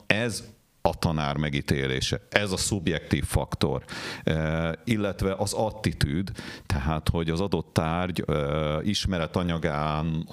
ez a tanár megítélése. Ez a szubjektív faktor, eh, illetve az attitűd. Tehát, hogy az adott tárgy uh, ismeretanyagán